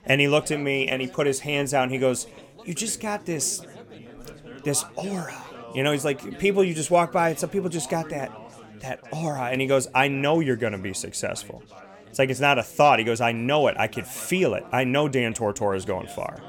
and he looked at me and he put his hands out and he goes, "You just got this, this aura, you know." He's like, "People, you just walk by some people just got that, that aura." And he goes, "I know you're going to be successful." It's like it's not a thought. He goes, "I know it. I could feel it. I know Dan Tortora is going far,"